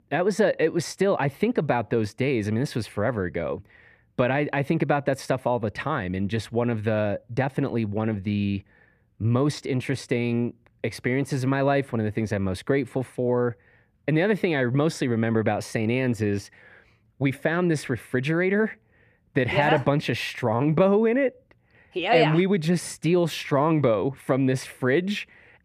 that was a, it was still, I think about those days. I mean, this was forever ago, but I, I think about that stuff all the time. And just one of the, definitely one of the most interesting experiences in my life, one of the things I'm most grateful for. And the other thing I mostly remember about St. Anne's is we found this refrigerator that had yeah. a bunch of strong Strongbow in it. Yeah, and yeah. we would just steal Strongbow from this fridge